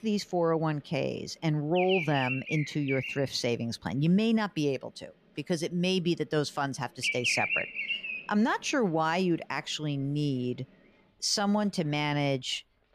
these 401ks and roll them into your thrift savings plan. You may not be able to because it may be that those funds have to stay separate. I'm not sure why you'd actually need someone to manage,